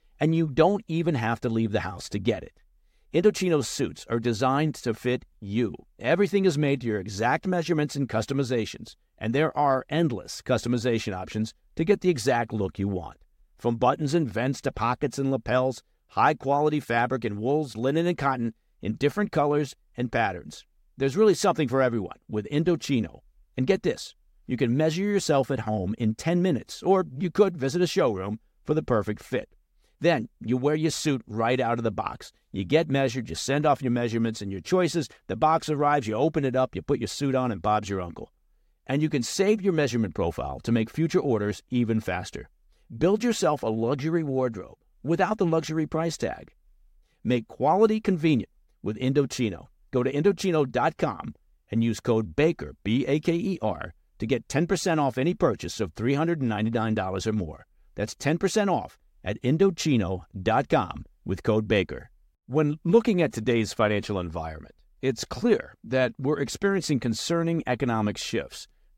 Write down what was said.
And you don't even have to leave the house to get it. Indochino suits are designed to fit you. Everything is made to your exact measurements and customizations, and there are endless customization options to get the exact look you want. From buttons and vents to pockets and lapels, high quality fabric and wools, linen, and cotton in different colors and patterns. There's really something for everyone with Indochino. And get this you can measure yourself at home in 10 minutes, or you could visit a showroom for the perfect fit. Then you wear your suit right out of the box. You get measured, you send off your measurements and your choices. The box arrives, you open it up, you put your suit on, and Bob's your uncle. And you can save your measurement profile to make future orders even faster. Build yourself a luxury wardrobe without the luxury price tag. Make quality convenient with Indochino. Go to Indochino.com and use code BAKER, B A K E R, to get 10% off any purchase of $399 or more. That's 10% off. At Indochino.com with code Baker. When looking at today's financial environment, it's clear that we're experiencing concerning economic shifts